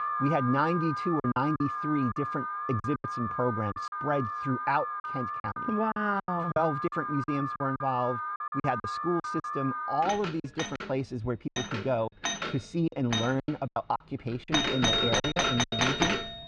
we had 92 or 93 different. Exhibits and programs spread throughout Kent County. Wow. 12 different museums were involved. We had the school system, all of these different places where people could go to see and learn about occupation in the area and in the region,